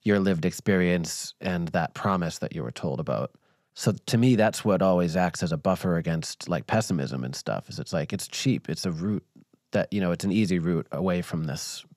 your lived experience and that promise that you were told about so to me that's what always acts as a buffer against like pessimism and stuff is it's like it's cheap it's a route that you know it's an easy route away from this